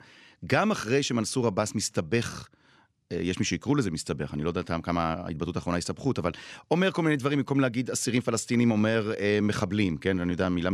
גם אחרי שמנסור עבאס מסתבך... יש מי שיקראו לזה מסתבך, אני לא יודע כמה ההתבטאות האחרונה הסתבכות, אבל אומר כל מיני דברים, במקום להגיד אסירים פלסטינים אומר מחבלים, כן, אני יודע, מילה